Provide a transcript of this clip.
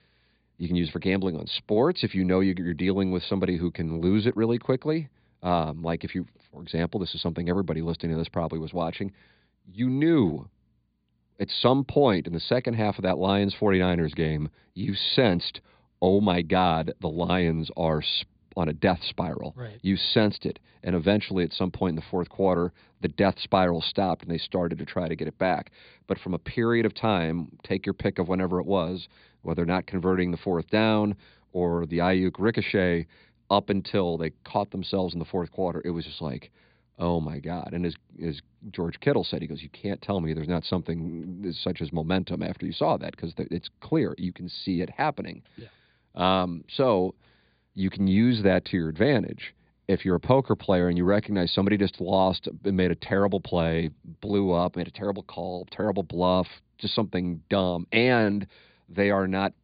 you can use it for gambling on sports if you know you're dealing with somebody who can lose it really quickly um, like if you for example this is something everybody listening to this probably was watching you knew at some point in the second half of that lions 49ers game you sensed oh my god the lions are sp- on a death spiral right. you sensed it and eventually at some point in the fourth quarter the death spiral stopped and they started to try to get it back but from a period of time take your pick of whenever it was whether not converting the fourth down or the iuk ricochet up until they caught themselves in the fourth quarter it was just like oh my god and as, as george kittle said he goes you can't tell me there's not something such as momentum after you saw that because th- it's clear you can see it happening yeah. Um. so you can use that to your advantage if you're a poker player and you recognize somebody just lost and made a terrible play blew up made a terrible call terrible bluff just something dumb and they are not